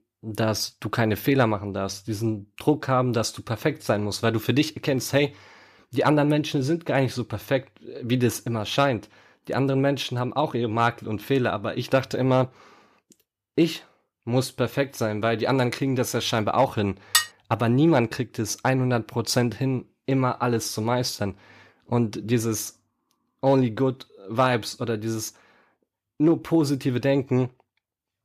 dass du keine Fehler machen darfst. Diesen Druck haben, dass du perfekt sein musst, weil du für dich erkennst, hey, die anderen Menschen sind gar nicht so perfekt, wie das immer scheint. Die anderen Menschen haben auch ihre Makel und Fehler, aber ich dachte immer, ich muss perfekt sein, weil die anderen kriegen das ja scheinbar auch hin. Aber niemand kriegt es 100% hin, immer alles zu meistern. Und dieses only good vibes oder dieses nur positive Denken,